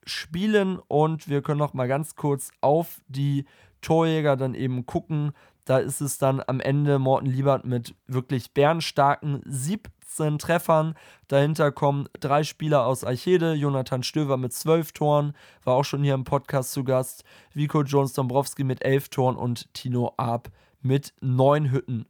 Spielen. Und wir können noch mal ganz kurz auf die Torjäger dann eben gucken. Da ist es dann am Ende Morten Liebert mit wirklich bärenstarken 17 Treffern. Dahinter kommen drei Spieler aus Archede: Jonathan Stöver mit 12 Toren, war auch schon hier im Podcast zu Gast. Vico Jones-Dombrowski mit elf Toren und Tino Ab mit neun Hütten.